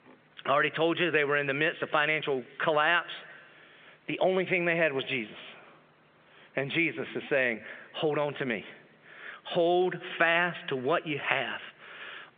I already told you they were in the midst of financial collapse. The only thing they had was Jesus. And Jesus is saying, Hold on to me. Hold fast to what you have.